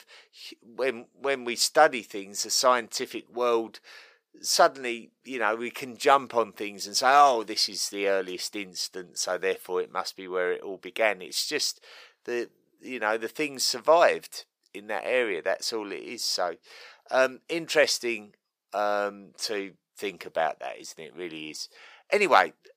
when when we study things, the scientific world. Suddenly, you know we can jump on things and say, "Oh, this is the earliest instance, so therefore it must be where it all began. It's just the you know the things survived in that area that's all it is so um interesting um to think about that isn't it, it really is anyway